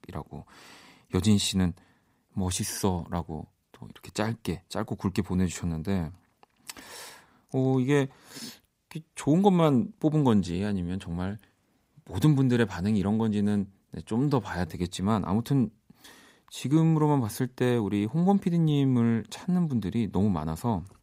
여진 씨는 멋있어라고 또 이렇게 짧게, 짧고 굵게 보내주셨는데, 오, 이게, 좋은 것만 뽑은 건지 아니면 정말 모든 분들의 반응이 이런 건지는 네, 좀더 봐야 되겠지만 아무튼 지금으로만 봤을 때 우리 홍범 피디님을 찾는 분들이 너무 많아서